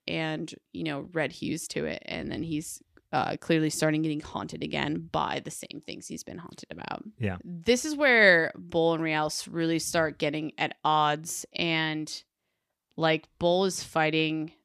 and you know, red hues to it. And then he's uh, clearly starting getting haunted again by the same things he's been haunted about. Yeah, this is where Bull and Riel really start getting at odds, and like Bull is fighting